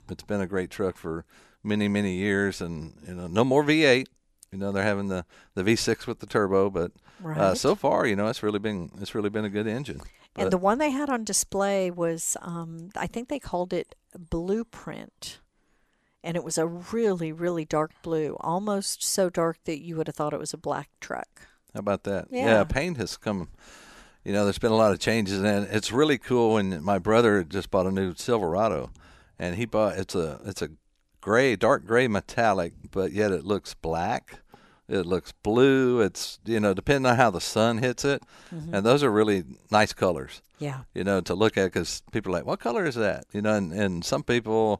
a it's been a great truck for many many years, and you know, no more V8. You know they're having the, the V6 with the turbo but right. uh, so far you know it's really been it's really been a good engine but, and the one they had on display was um, I think they called it blueprint and it was a really really dark blue almost so dark that you would have thought it was a black truck how about that yeah, yeah paint has come you know there's been a lot of changes and it. it's really cool when my brother just bought a new Silverado and he bought it's a it's a gray dark gray metallic but yet it looks black it looks blue it's you know depending on how the sun hits it mm-hmm. and those are really nice colors yeah you know to look at because people are like what color is that you know and, and some